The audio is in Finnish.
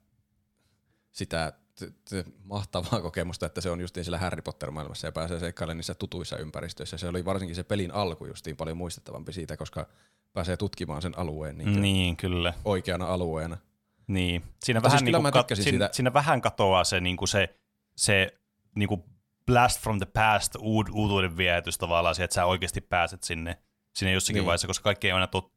sitä T- t- mahtavaa kokemusta, että se on just siellä Harry Potter-maailmassa ja pääsee seikkailemaan niissä tutuissa ympäristöissä. Se oli varsinkin se pelin alku justiin paljon muistettavampi siitä, koska pääsee tutkimaan sen alueen niin kyllä. oikeana alueena. Niin, siinä, Mutta vähän, siis niinku kat- kat- sin- katoa sin- katoaa se, niinku se, se niinku blast from the past uutuuden vietys tavallaan, että sä oikeasti pääset sinne, sinne jossakin niin. vaiheessa, koska kaikki ei aina